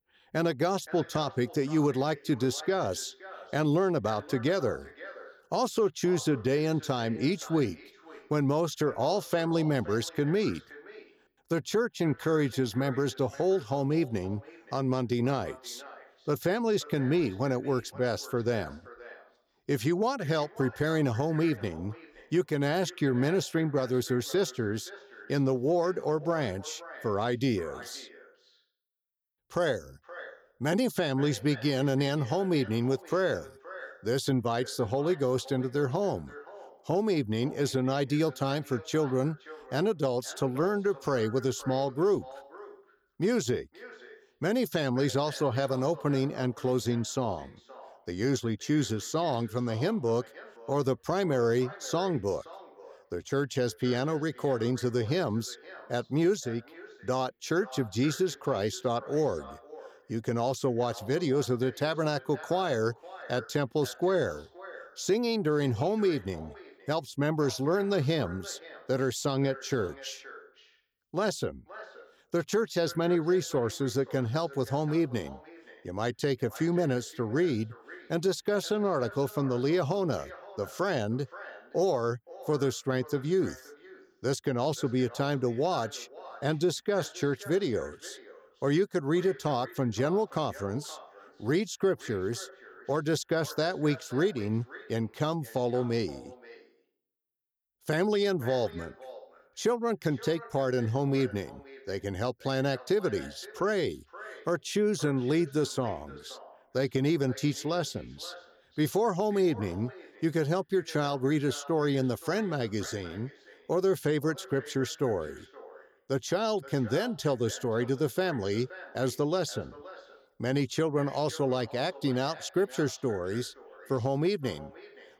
and a gospel topic that you would like to discuss and learn about together. Also, choose a day and time each week when most or all family members can meet. The church encourages members to hold home evening on Monday nights but families can meet when it works best for them if you want help preparing a home evening you can ask your ministering brothers or sisters in the ward or branch for ideas prayer many families begin and end home evening with prayer this invites the holy ghost into their home home evening is an ideal time for children and adults to learn to pray with a small group music Many families also have an opening and closing song. They usually choose a song from the hymn book or the primary song book. The church has piano recordings of the hymns at music.churchofjesuschrist.org. You can also watch videos of the Tabernacle Choir at Temple Square. Singing during home evening helps members learn the hymns that are sung at church. Lesson the church has many resources that can help with home evening. You might take a few minutes to read and discuss an article from the Leahona, The Friend, or For the Strength of Youth. This can also be a time to watch and discuss church videos, or you could read a talk from General Conference, read scriptures, or discuss that week's reading in Come Follow Me. Family involvement. Children can take part in home evening they can help plan activities, pray, or choose and lead the songs. They can even teach lessons. Before home evening, you could help your child read a story in the Friend magazine or their favorite scripture story. The child can then tell the story to the family as the lesson. Many children also like acting out scripture stories for home evening.